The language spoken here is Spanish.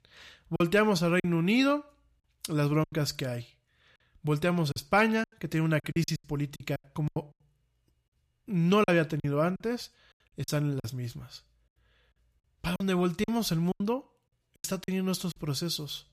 Volteamos al Reino Unido, las broncas que hay. Volteamos a España, que tiene una crisis política como no la había tenido antes, están en las mismas. Para donde volteemos el mundo, está teniendo estos procesos.